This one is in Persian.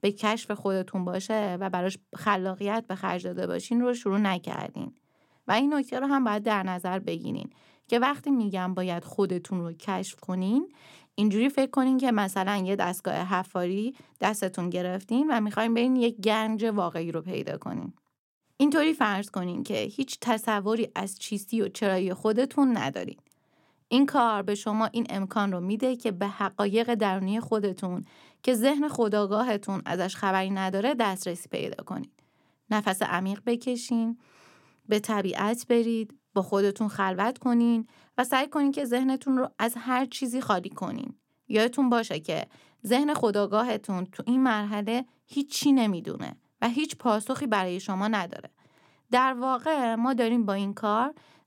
به کشف خودتون باشه و براش خلاقیت به خرج داده باشین رو شروع نکردین و این نکته رو هم باید در نظر بگیرین که وقتی میگم باید خودتون رو کشف کنین اینجوری فکر کنین که مثلا یه دستگاه حفاری دستتون گرفتین و میخوایم به یک گنج واقعی رو پیدا کنین اینطوری فرض کنین که هیچ تصوری از چیستی و چرایی خودتون ندارین. این کار به شما این امکان رو میده که به حقایق درونی خودتون که ذهن خداگاهتون ازش خبری نداره دسترسی پیدا کنید. نفس عمیق بکشین، به طبیعت برید، با خودتون خلوت کنین و سعی کنین که ذهنتون رو از هر چیزی خالی کنین. یادتون باشه که ذهن خداگاهتون تو این مرحله هیچی نمیدونه. و هیچ پاسخی برای شما نداره. در واقع ما داریم با این کار